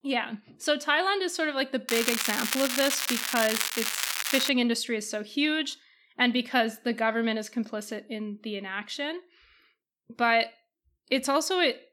Yeah. So Thailand is sort of like the big example of this because its fishing industry is so huge. And because the government is complicit in the inaction, but it's also a,